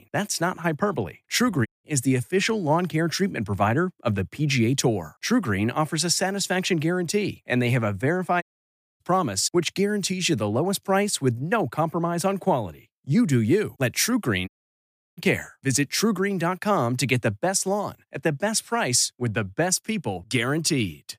That's not hyperbole. True green is the official lawn care treatment provider of the PGA Tour. True green offers a satisfaction guarantee, and they have a verified price promise, which guarantees you the lowest price with no compromise on quality. You do you. Let TrueGreen care. Visit truegreen.com to get the best lawn at the best price with the best people guaranteed.